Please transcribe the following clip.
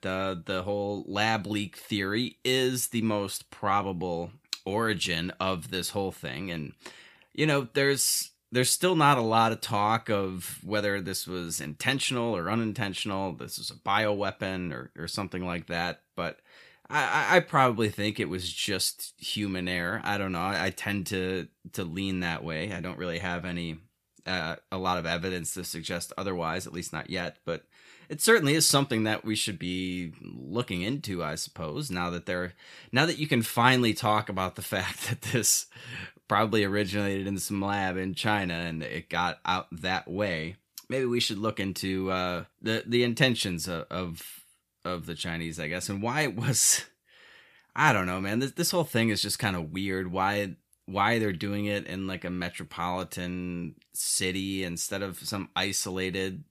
uh, the whole lab leak theory is the most probable origin of this whole thing. And, you know, there's there's still not a lot of talk of whether this was intentional or unintentional this was a bioweapon or, or something like that but I, I probably think it was just human error i don't know i, I tend to to lean that way i don't really have any uh, a lot of evidence to suggest otherwise at least not yet but it certainly is something that we should be looking into i suppose now that they now that you can finally talk about the fact that this probably originated in some lab in China and it got out that way. Maybe we should look into uh the the intentions of of, of the Chinese, I guess, and why it was I don't know, man. This, this whole thing is just kind of weird. Why why they're doing it in like a metropolitan city instead of some isolated